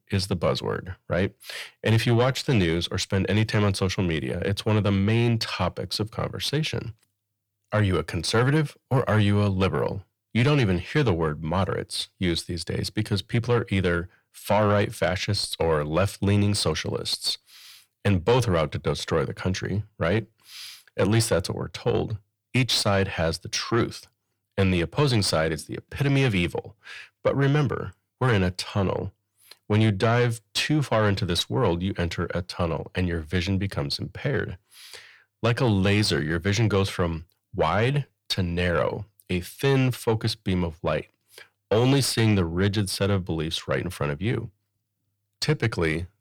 is the buzzword, right? And if you watch the news or spend any time on social media, it's one of the main topics of conversation. Are you a conservative or are you a liberal? You don't even hear the word moderates used these days because people are either far right fascists or left leaning socialists, and both are out to destroy the country, right? At least that's what we're told. Each side has the truth, and the opposing side is the epitome of evil. But remember, we're in a tunnel. When you dive too far into this world, you enter a tunnel, and your vision becomes impaired. Like a laser, your vision goes from wide to narrow, a thin focused beam of light, only seeing the rigid set of beliefs right in front of you. Typically,